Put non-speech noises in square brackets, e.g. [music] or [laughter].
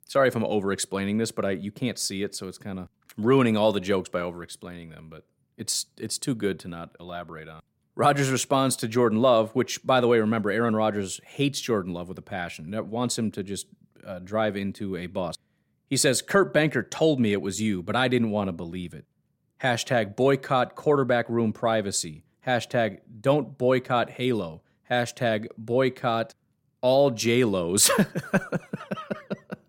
Sorry if I'm over-explaining this, but I you can't see it, so it's kinda ruining all the jokes by over-explaining them, but it's it's too good to not elaborate on. Rogers responds to Jordan Love, which by the way, remember Aaron Rodgers hates Jordan Love with a passion. That wants him to just uh, drive into a bus. He says, Kurt Banker told me it was you, but I didn't want to believe it. Hashtag boycott quarterback room privacy. Hashtag don't boycott Halo. Hashtag boycott. All lows, [laughs]